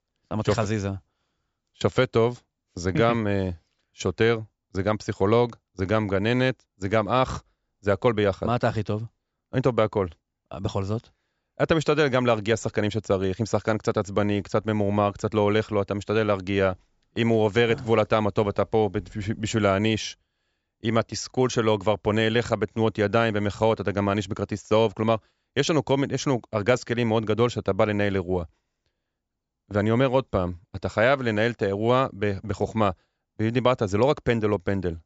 למה אתה צריך להזיז? שופט טוב, זה גם uh, שוטר, זה גם פסיכולוג, זה גם גננת, זה גם אח, זה הכל ביחד. מה אתה הכי טוב? אני טוב בהכל. בכל זאת? אתה משתדל גם להרגיע שחקנים שצריך, אם שחקן קצת עצבני, קצת ממורמר, קצת לא הולך לו, אתה משתדל להרגיע. אם הוא עובר את גבול הטעם הטוב, אתה פה בשביל להעניש. אם התסכול שלו כבר פונה אליך בתנועות ידיים, במחאות, אתה גם מעניש בכרטיס צהוב, כלומר... יש לנו, מיני, יש לנו ארגז כלים מאוד גדול שאתה בא לנהל אירוע. ואני אומר עוד פעם, אתה חייב לנהל את האירוע בחוכמה. ודיברת, זה לא רק פנדל או פנדל,